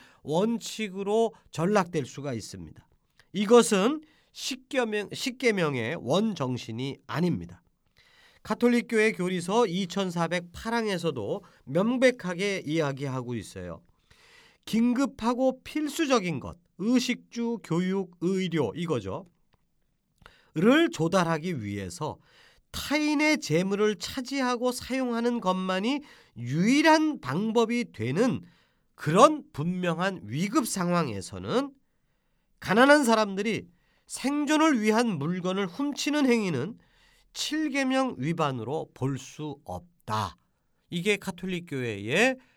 원칙으로 전락될 수가 있습니다. 이것은 십계명의 식계명, 원 정신이 아닙니다. 가톨릭 교의 교리서 2408항에서도 명백하게 이야기하고 있어요. 긴급하고 필수적인 것, 의식주 교육 의료 이거죠.를 조달하기 위해서. 타인의 재물을 차지하고 사용하는 것만이 유일한 방법이 되는 그런 분명한 위급 상황에서는 가난한 사람들이 생존을 위한 물건을 훔치는 행위는 7계명 위반으로 볼수 없다. 이게 카톨릭교회의